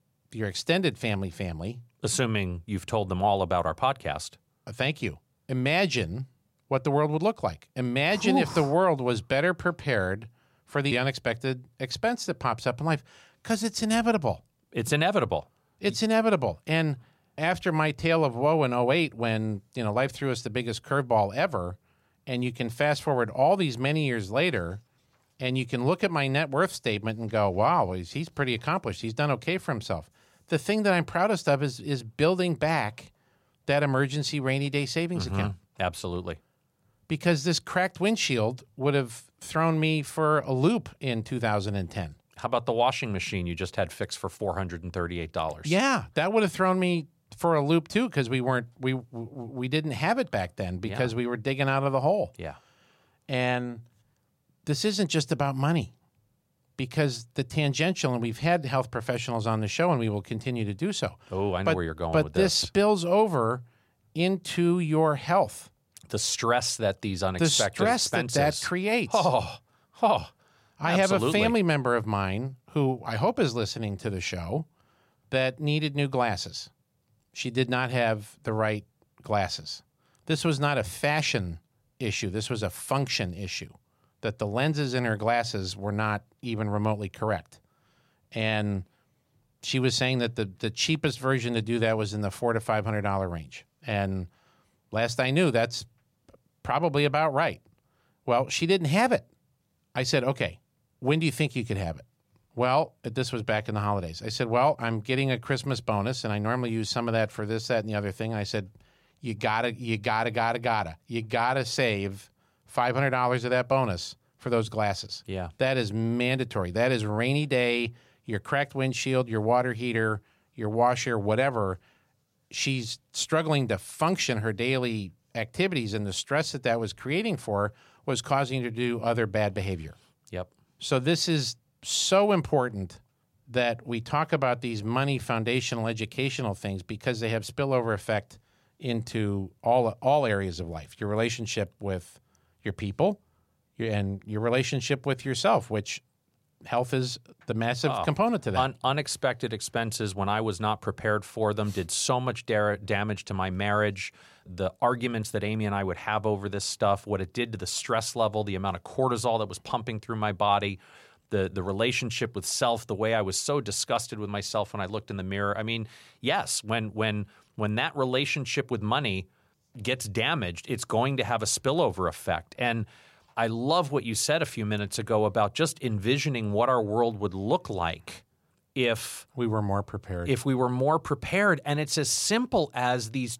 your extended family, family. Assuming you've told them all about our podcast. Uh, thank you. Imagine what the world would look like. Imagine Oof. if the world was better prepared for the unexpected expense that pops up in life, because it's inevitable. It's inevitable. It's inevitable. And after my tale of woe in '08 when you know life threw us the biggest curveball ever, and you can fast forward all these many years later, and you can look at my net worth statement and go, "Wow, he's pretty accomplished, he's done okay for himself. The thing that I'm proudest of is is building back that emergency rainy day savings mm-hmm. account. Absolutely. Because this cracked windshield would have thrown me for a loop in 2010. How about the washing machine you just had fixed for $438? Yeah, that would have thrown me for a loop too because we weren't we we didn't have it back then because yeah. we were digging out of the hole. Yeah. And this isn't just about money because the tangential and we've had health professionals on the show and we will continue to do so. Oh, I know but, where you're going with this. But this spills over into your health. The stress that these unexpected expenses The stress expenses. that that creates. Oh. oh I have a family member of mine who I hope is listening to the show that needed new glasses. She did not have the right glasses. This was not a fashion issue. This was a function issue that the lenses in her glasses were not even remotely correct and she was saying that the, the cheapest version to do that was in the four to five hundred dollar range and last i knew that's probably about right well she didn't have it i said okay when do you think you could have it well this was back in the holidays i said well i'm getting a christmas bonus and i normally use some of that for this that and the other thing i said you gotta you gotta gotta gotta you gotta save $500 of that bonus for those glasses yeah that is mandatory that is rainy day your cracked windshield your water heater your washer whatever she's struggling to function her daily activities and the stress that that was creating for her was causing her to do other bad behavior yep so this is so important that we talk about these money foundational educational things because they have spillover effect into all, all areas of life your relationship with your people your, and your relationship with yourself which health is the massive uh, component to that un, unexpected expenses when i was not prepared for them did so much dare, damage to my marriage the arguments that amy and i would have over this stuff what it did to the stress level the amount of cortisol that was pumping through my body the the relationship with self the way i was so disgusted with myself when i looked in the mirror i mean yes when when when that relationship with money Gets damaged, it's going to have a spillover effect. And I love what you said a few minutes ago about just envisioning what our world would look like if we were more prepared. If we were more prepared. And it's as simple as these